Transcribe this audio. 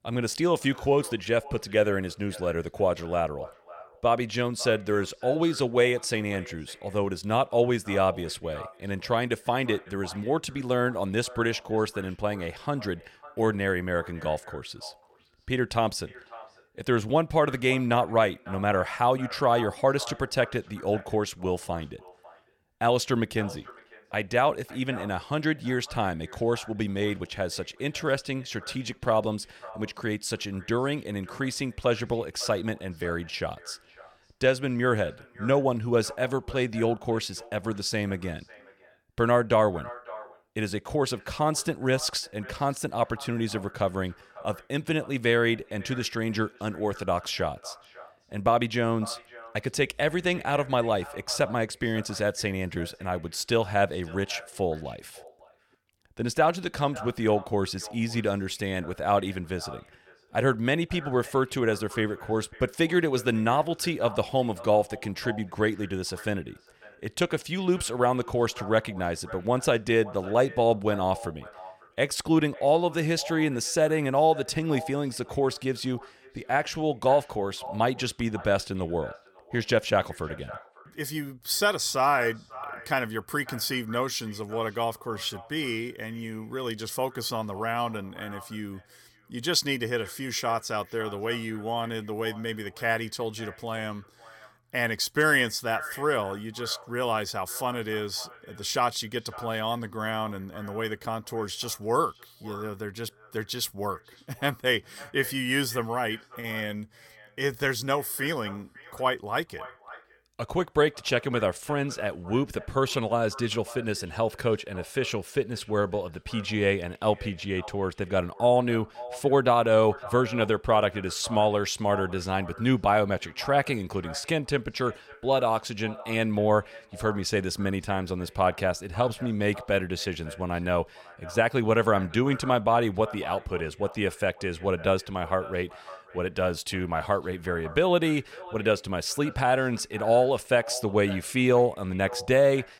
I'm going to steal a few quotes that Jeff put together in his newsletter, The Quadrilateral. Bobby Jones said, There is always a way at St. Andrews, although it is not always the obvious way. And in trying to find it, there is more to be learned on this British course than in playing a hundred ordinary American golf courses. Peter Thompson, If there is one part of the game not right, no matter how you try your hardest to protect it, the old course will find it. Alistair McKenzie, I doubt if even in a hundred years' time a course will be made which has such interesting strategic problems and which creates such enduring and increasing pleasurable excitement and varied shots. Desmond Muirhead, no one who has ever played the old course is ever the same again. Bernard Darwin, it is a course of constant risks and constant opportunities of recovering, of infinitely varied and to the stranger unorthodox shots. And Bobby Jones, I could take everything out of my life except my experiences at St. Andrews and I would still have a rich, full life. The nostalgia that comes with the old course is easy to understand without even visiting. I'd heard many people refer to it as their favorite course, but figured it was the novelty of the home of golf that contributed greatly to this affinity. It took a few loops around the course to recognize it, but once I did, the light bulb went off for me. Excluding all of the history and the setting and all the tingly feelings the course gives you, the actual golf course might just be the best in the world. Here's Jeff Shackelford again. If you set aside kind of your preconceived notions of what a golf course should be and you really just focus on the round, and, and if you you just need to hit a few shots out there the way you wanted the way maybe the caddy told you to play them and experience that thrill you just realize how fun it is the shots you get to play on the ground and, and the way the contours just work you know they're just they're just work and they if you use them right and it, there's no feeling quite like it a quick break to check in with our friends at Whoop, the personalized digital fitness and health coach and official fitness wearable of the PGA and LPGA tours. They've got an all new 4.0 version of their product. It is smaller, smarter, designed with new biometric tracking, including skin temperature, blood oxygen, and more. You've heard me say this many times on this podcast. It helps me make better decisions when I know exactly whatever I'm doing to my body, what the output is, what the effect is, what it does to my heart rate. What it does to my heart rate variability, what it does to my sleep patterns. It all affects the way you feel on the next day.